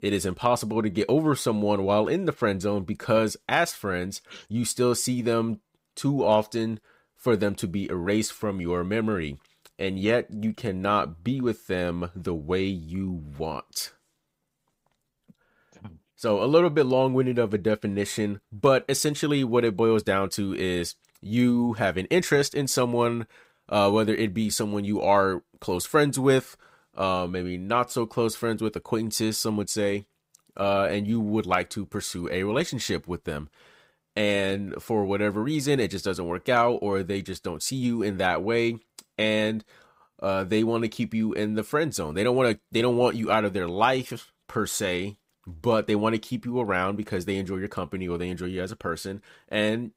It is impossible to get over someone while in the friend zone because, as friends, you still see them too often for them to be erased from your memory, and yet you cannot be with them the way you want. So a little bit long-winded of a definition, but essentially what it boils down to is you have an interest in someone, uh, whether it be someone you are close friends with, uh, maybe not so close friends with, acquaintances some would say, uh, and you would like to pursue a relationship with them. And for whatever reason, it just doesn't work out, or they just don't see you in that way, and uh, they want to keep you in the friend zone. They don't want to. They don't want you out of their life per se. But they want to keep you around because they enjoy your company or they enjoy you as a person, and